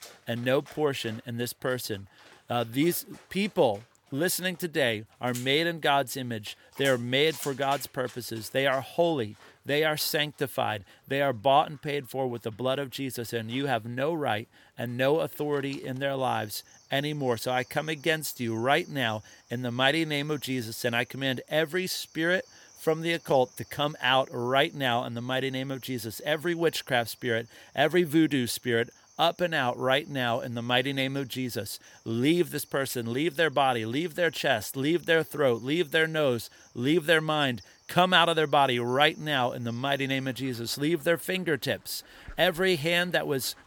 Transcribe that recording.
and no portion in this person. Uh, these people listening today are made in God's image they are made for God's purposes they are holy they are sanctified they are bought and paid for with the blood of Jesus and you have no right and no authority in their lives anymore so i come against you right now in the mighty name of Jesus and i command every spirit from the occult to come out right now in the mighty name of Jesus every witchcraft spirit every voodoo spirit up and out right now in the mighty name of Jesus leave this person leave their body leave their chest leave their throat leave their nose leave their mind come out of their body right now in the mighty name of Jesus leave their fingertips every hand that was